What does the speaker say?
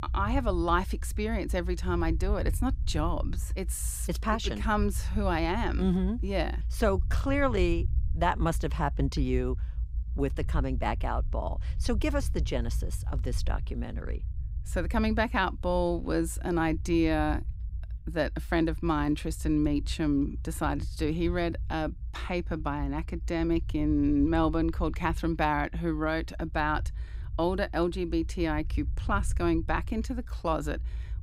I have a life experience every time I do it. It's not jobs. It's. It's passion. It becomes who I am. Mm-hmm. Yeah. So clearly, that must have happened to you with the coming back out ball. So give us the genesis of this documentary. So the coming back out ball was an idea that a friend of mine, Tristan Meacham, decided to do. He read a paper by an academic in Melbourne called Catherine Barrett, who wrote about older LGBTIQ plus going back into the closet